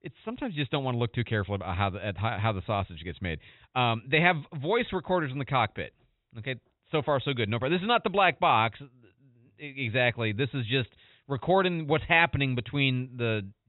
it's sometimes you just don't want to look too careful about how the at how the sausage gets made um they have voice recorders in the cockpit okay so far so good no problem. this is not the black box exactly this is just recording what's happening between the